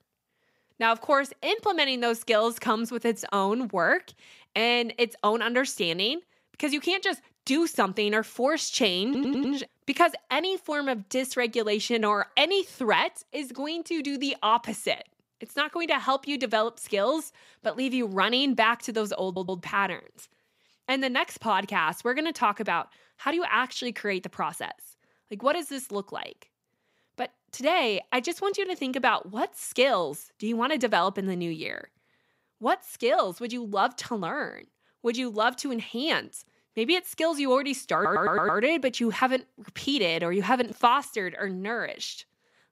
Now, of course, implementing those skills comes with its own work and its own understanding because you can't just do something or force change because any form of dysregulation or any threat is going to do the opposite. It's not going to help you develop skills, but leave you running back to those old patterns. And the next podcast, we're going to talk about how do you actually create the process? Like, what does this look like? Today, I just want you to think about what skills do you want to develop in the new year? What skills would you love to learn? Would you love to enhance? Maybe it's skills you already started but you haven't repeated or you haven't fostered or nourished.